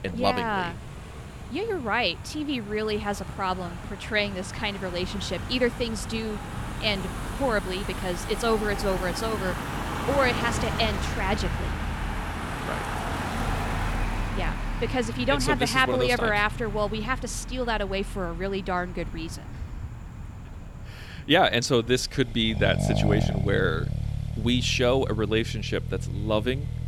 and yeah. lovingly. Yeah, you're right. TV really has a problem portraying this kind of relationship. Either things do end horribly because it's over, it's over, it's over, or it has to end tragically. Right yeah because if you don't and have so the happily ever times. after well we have to steal that away for a really darn good reason yeah and so this could be that situation where we show a relationship that's loving